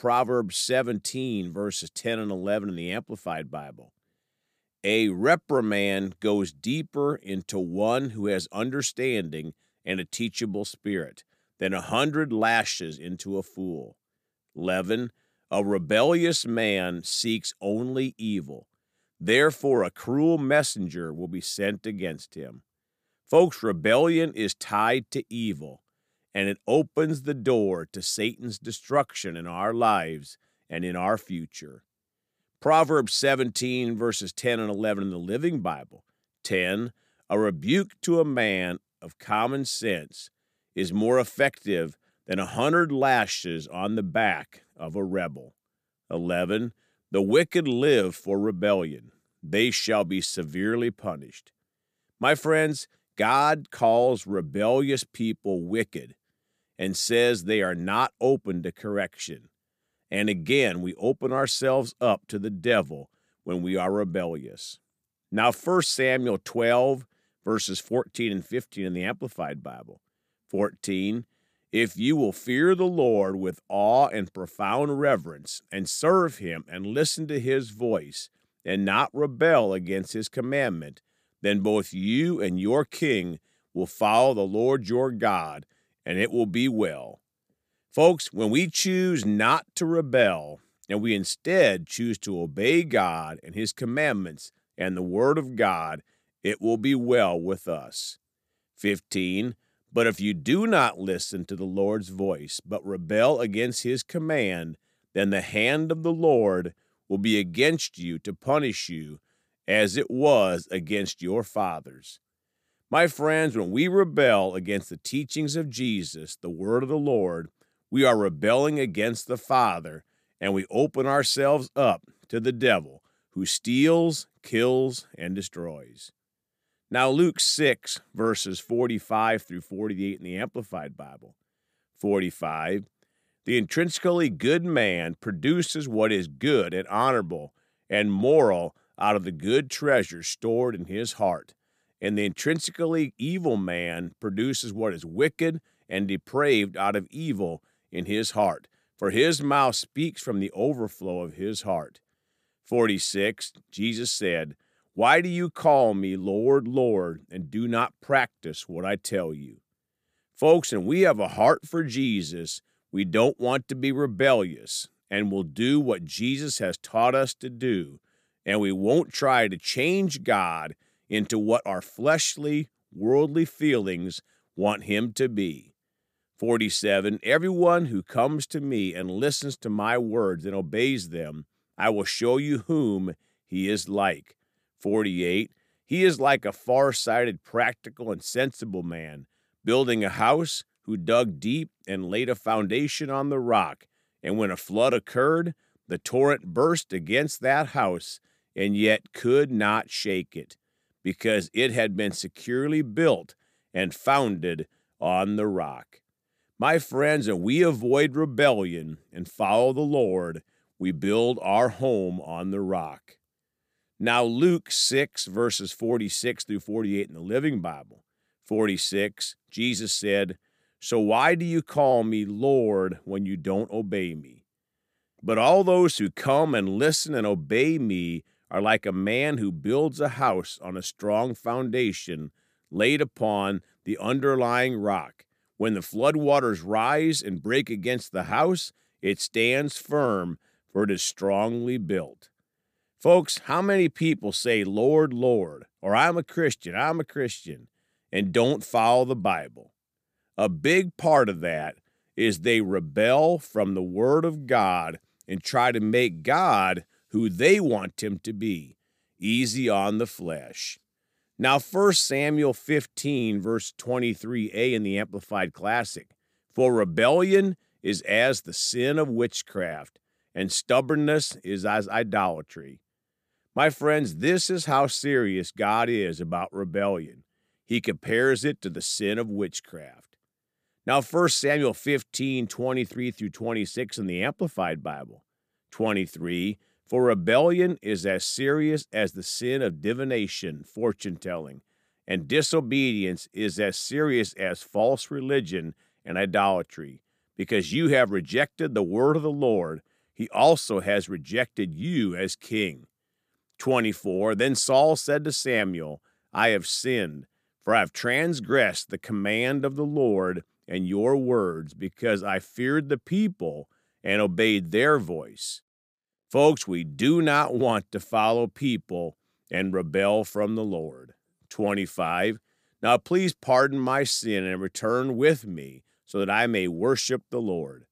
17, verses 10 and 11 in the Amplified Bible. A reprimand goes deeper into one who has understanding and a teachable spirit than a hundred lashes into a fool. 11: A rebellious man seeks only evil, therefore a cruel messenger will be sent against him. Folks, rebellion is tied to evil, and it opens the door to Satan's destruction in our lives and in our future. Proverbs 17 verses 10 and 11 in the living Bible. 10. A rebuke to a man of common sense is more effective, and a hundred lashes on the back of a rebel eleven the wicked live for rebellion they shall be severely punished my friends god calls rebellious people wicked and says they are not open to correction and again we open ourselves up to the devil when we are rebellious now first samuel twelve verses fourteen and fifteen in the amplified bible fourteen. If you will fear the Lord with awe and profound reverence, and serve Him and listen to His voice, and not rebel against His commandment, then both you and your king will follow the Lord your God, and it will be well. Folks, when we choose not to rebel, and we instead choose to obey God and His commandments and the Word of God, it will be well with us. 15. But if you do not listen to the Lord's voice, but rebel against His command, then the hand of the Lord will be against you to punish you, as it was against your fathers. My friends, when we rebel against the teachings of Jesus, the Word of the Lord, we are rebelling against the Father, and we open ourselves up to the devil who steals, kills, and destroys. Now, Luke 6, verses 45 through 48 in the Amplified Bible. 45. The intrinsically good man produces what is good and honorable and moral out of the good treasure stored in his heart. And the intrinsically evil man produces what is wicked and depraved out of evil in his heart. For his mouth speaks from the overflow of his heart. 46. Jesus said, why do you call me lord lord and do not practice what I tell you Folks and we have a heart for Jesus we don't want to be rebellious and we'll do what Jesus has taught us to do and we won't try to change God into what our fleshly worldly feelings want him to be 47 Everyone who comes to me and listens to my words and obeys them I will show you whom he is like 48, He is like a far-sighted practical and sensible man building a house who dug deep and laid a foundation on the rock. And when a flood occurred, the torrent burst against that house and yet could not shake it, because it had been securely built and founded on the rock. My friends and we avoid rebellion and follow the Lord, we build our home on the rock. Now, Luke 6, verses 46 through 48 in the Living Bible. 46, Jesus said, So why do you call me Lord when you don't obey me? But all those who come and listen and obey me are like a man who builds a house on a strong foundation laid upon the underlying rock. When the floodwaters rise and break against the house, it stands firm, for it is strongly built. Folks, how many people say, Lord, Lord, or I'm a Christian, I'm a Christian, and don't follow the Bible? A big part of that is they rebel from the Word of God and try to make God who they want Him to be easy on the flesh. Now, 1 Samuel 15, verse 23a in the Amplified Classic For rebellion is as the sin of witchcraft, and stubbornness is as idolatry my friends, this is how serious god is about rebellion. he compares it to the sin of witchcraft. now, first samuel 15, 23 through 26 in the amplified bible. 23. for rebellion is as serious as the sin of divination, fortune telling. and disobedience is as serious as false religion and idolatry. because you have rejected the word of the lord, he also has rejected you as king. 24. Then Saul said to Samuel, I have sinned, for I have transgressed the command of the Lord and your words because I feared the people and obeyed their voice. Folks, we do not want to follow people and rebel from the Lord. 25. Now please pardon my sin and return with me so that I may worship the Lord.